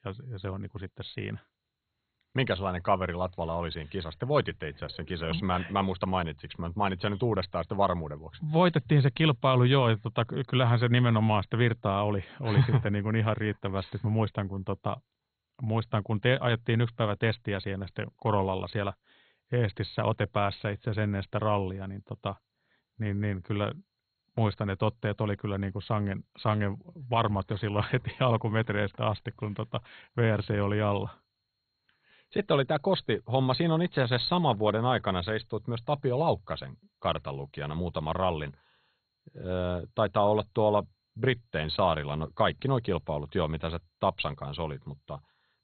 ja, ja se on niin kuin sitten siinä minkä sellainen kaveri Latvala oli siinä kisassa. Te voititte itse asiassa sen kisa, jos mä muista mainitsiksi. Mä mainitsen nyt uudestaan sitten varmuuden vuoksi. Voitettiin se kilpailu, joo. Ja tota, kyllähän se nimenomaan sitä virtaa oli, oli sitten niin kuin ihan riittävästi. Mä muistan, kun, tota, kun ajettiin yksi päivä testiä siellä siellä Eestissä Otepäässä itse asiassa ennen sitä rallia, niin, tota, niin, niin, kyllä... Muistan, että otteet oli kyllä niin kuin sangen, sangen, varmat jo silloin heti alkumetreistä asti, kun tota VRC oli alla. Sitten oli tämä Kosti-homma. Siinä on itse asiassa saman vuoden aikana. sä myös Tapio Laukkasen kartanlukijana muutaman rallin. Taitaa olla tuolla Brittein saarilla. No kaikki nuo kilpailut, joo, mitä sä Tapsan kanssa olit, mutta